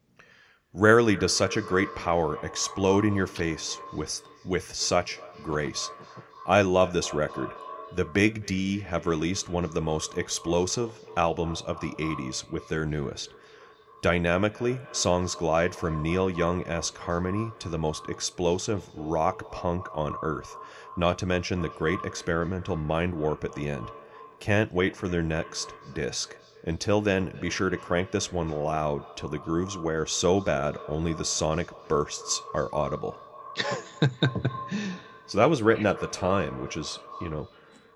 Rarely does such a great power explode in your face with with such grace. I love this record. The Big D have released one of the most explosive albums of the 80s with their newest. Dynamically, songs glide from Neil Young esque harmony to the most explosive rock punk on earth, not to mention the great experimental mind warp at the end. Can't wait for their next disc. Until then, be sure to crank this one loud till the grooves wear so bad only the sonic bursts are audible. so, that was written at the time, which is, you know,